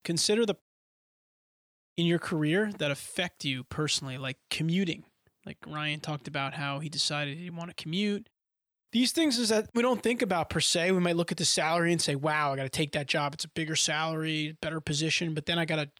consider the personal in your career that affect you personally, like commuting. Like Ryan talked about how he decided he want to commute. These things is that we don't think about per se. We might look at the salary and say, wow, I got to take that job. It's a bigger salary, better position, but then I got to